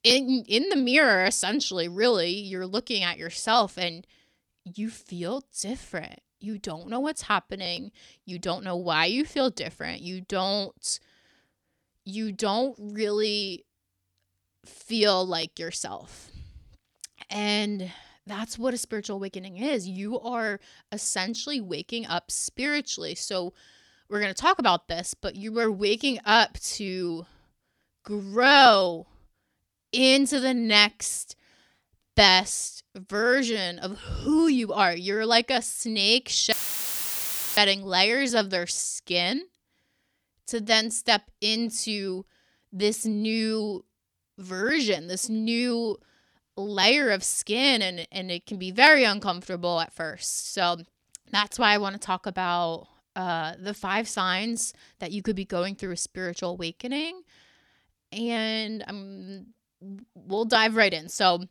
in in the mirror essentially really you're looking at yourself and you feel different. you don't know what's happening. you don't know why you feel different. you don't you don't really feel like yourself And that's what a spiritual awakening is. You are essentially waking up spiritually. so we're going to talk about this but you are waking up to... Grow into the next best version of who you are. You're like a snake shedding layers of their skin to then step into this new version, this new layer of skin. And, and it can be very uncomfortable at first. So that's why I want to talk about uh, the five signs that you could be going through a spiritual awakening. And um, we'll dive right in. So,